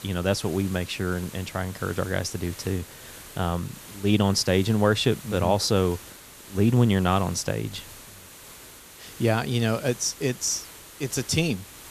you know that's what we make sure and, and try and encourage our guys to do too um lead on stage in worship mm-hmm. but also lead when you're not on stage yeah yeah you know it's it's it's a team